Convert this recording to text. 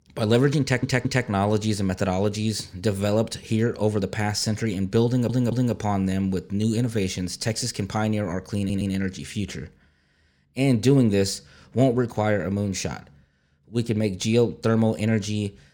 By leveraging technologies and methodologies developed here over the past century and building upon them with new innovations, Texas can pioneer our clean energy future. And doing this won't require a moonshot we can make geothermal energy